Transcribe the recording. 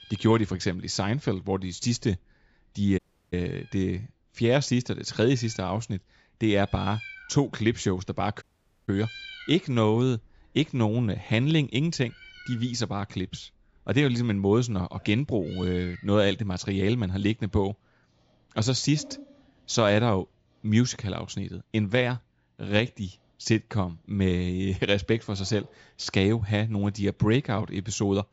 Det gjorde de for eksempel i Seinfeld, hvor de sidste, det de fjerde sidste og det tredje sidste afsnit, det er bare to klipshows, der bare kører. Ikke noget, ikke nogen handling, ingenting. De viser bare klips. Og det er jo ligesom en måde sådan at, at genbruge noget af alt det materiale, man har liggende på. Og så sidst, så er der jo musical-afsnittet. En hver rigtig sitcom med respekt for sig selv, skal jo have nogle af de her breakout-episoder,